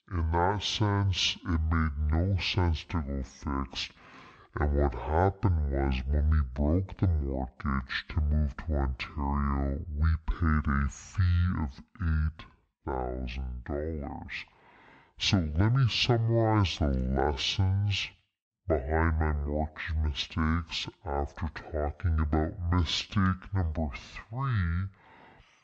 in that sense, it made no sense to go fixed. And what happened was when we broke the mortgage to move to Ontario, we paid a fee of $8,000. So, let me summarize the lessons behind my mortgage mistakes after talking about mistake number three,